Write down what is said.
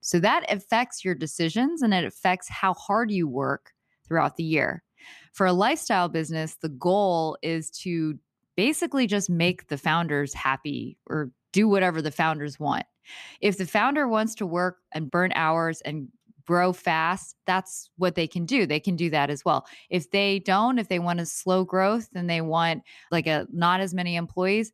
So, that affects your decisions and it affects how hard you work throughout the year. For a lifestyle business, the goal is to basically just make the founders happy or do whatever the founders want if the founder wants to work and burn hours and grow fast that's what they can do they can do that as well if they don't if they want to slow growth and they want like a not as many employees